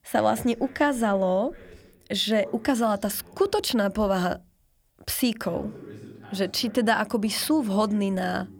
sa vlastne ukázalo, že ukázala tá skutočná povaha psíkov. Že, či teda akoby sú vhodní na